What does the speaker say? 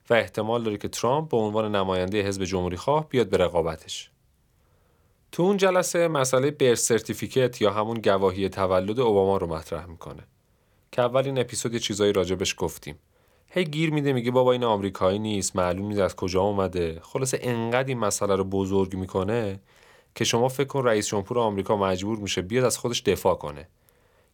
و احتمال داره که ترامپ به عنوان نماینده حزب جمهوری خواه بیاد به رقابتش تو اون جلسه مسئله بیر سرتیفیکت یا همون گواهی تولد اوباما رو مطرح میکنه که اول این اپیزود یه چیزایی راجبش گفتیم هی hey, گیر میده میگه گی, بابا این آمریکایی نیست معلوم نیست از کجا اومده خلاص انقدر این مسئله رو بزرگ میکنه که شما فکر کن رئیس جمهور آمریکا مجبور میشه بیاد از خودش دفاع کنه